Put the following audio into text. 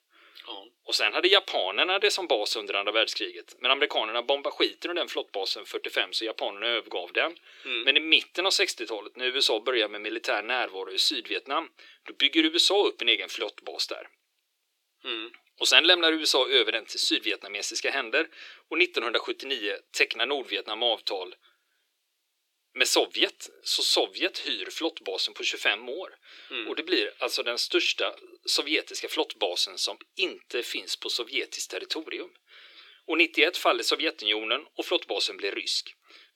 Och sen hade japanerna det som bas under andra världskriget. Men amerikanerna bombade skiten och den flottbasen 45, så japanerna övergav den. Mm. Men i mitten av 60-talet, när USA börjar med militär närvaro i Sydvietnam, då bygger USA upp en egen flottbas där. Mm. Och sen lämnar USA över den till sydvietnamesiska händer. Och 1979 tecknar Nordvietnam med avtal med Sovjet. Så Sovjet hyr flottbasen på 25 år. Mm. Och det blir alltså den största sovjetiska flottbasen som inte finns på sovjetiskt territorium. Och 91 faller Sovjetunionen och flottbasen blir rysk.